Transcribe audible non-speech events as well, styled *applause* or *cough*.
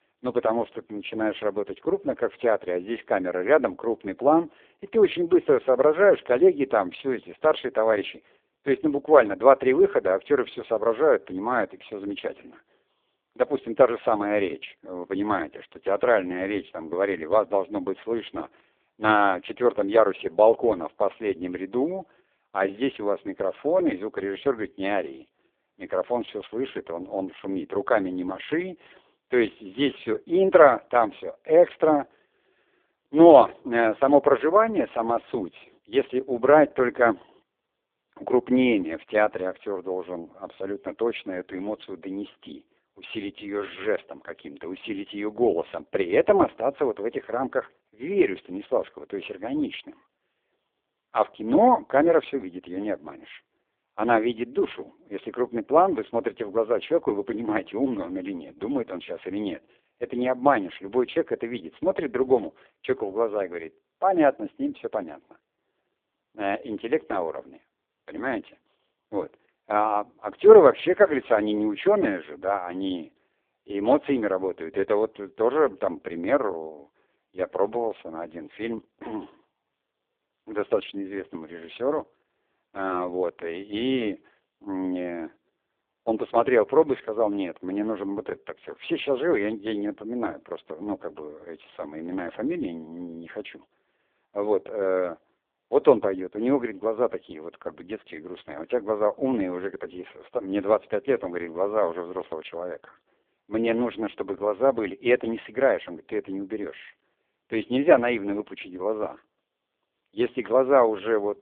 Ну, потому что ты начинаешь работать крупно, как в театре, а здесь камера рядом, крупный план. И ты очень быстро соображаешь, коллеги, там, все, если старшие товарищи. То есть, ну, буквально 2-3 выхода актеры все соображают, понимают, и все замечательно. Допустим, та же самая речь: вы понимаете, что театральная речь там говорили: Вас должно быть слышно на четвертом ярусе балкона в последнем ряду, а здесь у вас микрофон, и звукорежиссер говорит, не ори. Микрофон все слышит, он, он шумит, руками не маши. То есть здесь все интро, там все экстра. Но э, само проживание, сама суть, если убрать только укрупнение, в театре актер должен абсолютно точно эту эмоцию донести. Усилить ее жестом каким-то, усилить ее голосом, при этом остаться вот в этих рамках верю Станиславского, то есть органичным. А в кино камера все видит, ее не обманешь. Она видит душу. Если крупный план, вы смотрите в глаза человеку и вы понимаете, умный он или нет, думает он сейчас или нет. Это не обманешь, любой человек это видит, смотрит другому человеку в глаза и говорит, понятно, с ним все понятно. Интеллект на уровне, понимаете? Вот. А актеры вообще, как говорится, они не ученые же, да, они эмоциями работают. Это вот тоже там пример. Я пробовался на один фильм к *coughs*, достаточно известному режиссеру. Вот, и, и он посмотрел пробу и сказал, нет, мне нужен вот этот актер. Все сейчас живы, я, я не напоминаю, просто, ну, как бы эти самые имена и фамилии не, не хочу. Вот. Вот он пойдет. У него, говорит, глаза такие вот как бы детские, грустные. А у тебя глаза умные, уже такие... Мне 25 лет, он говорит, глаза уже взрослого человека. Мне нужно, чтобы глаза были. И это не сыграешь. Он говорит, ты это не уберешь. То есть нельзя наивно выпучить глаза. Если глаза уже вот,